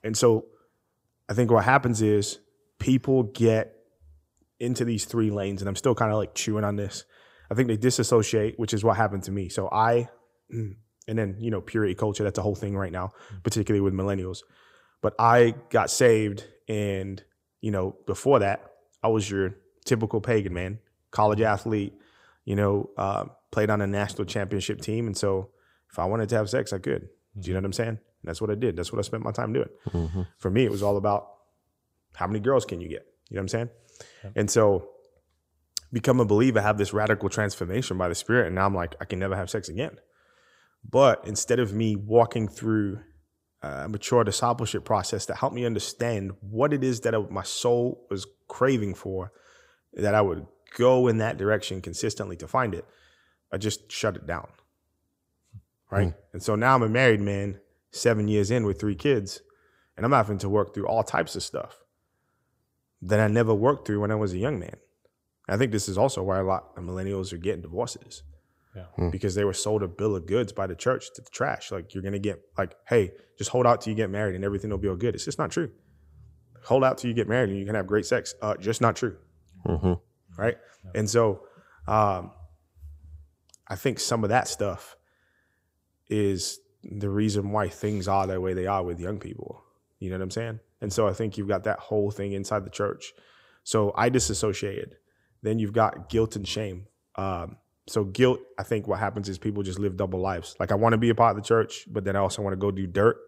And so I think what happens is people get into these three lanes, and I'm still kind of like chewing on this. I think they disassociate, which is what happened to me. So I, and then, you know, purity culture, that's a whole thing right now, Mm -hmm. particularly with millennials. But I got saved. And, you know, before that, I was your typical pagan man, college athlete, you know, uh, played on a national championship team. And so, if I wanted to have sex, I could. Do you know what I'm saying? And that's what I did. That's what I spent my time doing. Mm-hmm. For me, it was all about how many girls can you get? You know what I'm saying? Yep. And so become a believer, have this radical transformation by the spirit. And now I'm like, I can never have sex again. But instead of me walking through a mature discipleship process to help me understand what it is that my soul was craving for that I would go in that direction consistently to find it, I just shut it down. Right. Mm. And so now I'm a married man seven years in with three kids, and I'm having to work through all types of stuff that I never worked through when I was a young man. And I think this is also why a lot of millennials are getting divorces yeah. because they were sold a bill of goods by the church to the trash. Like, you're going to get, like, hey, just hold out till you get married and everything will be all good. It's just not true. Hold out till you get married and you can have great sex. Uh, just not true. Mm-hmm. Right. Yep. And so um, I think some of that stuff, is the reason why things are the way they are with young people. You know what I'm saying? And so I think you've got that whole thing inside the church. So I disassociated. Then you've got guilt and shame. Um, so guilt, I think what happens is people just live double lives. Like I want to be a part of the church, but then I also want to go do dirt.